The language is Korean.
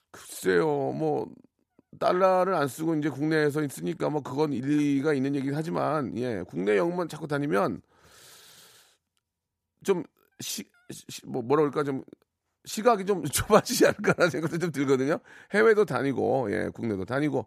글쎄요, 뭐, 달러를 안 쓰고 이제 국내에서 있으니까, 뭐, 그건 일리가 있는 얘기긴 하지만, 예, 국내 여행만 자꾸 다니면, 좀, 시, 시 뭐, 뭐라 고할까 좀, 시각이 좀 좁아지지 않을까라는 생각도 좀 들거든요. 해외도 다니고, 예, 국내도 다니고,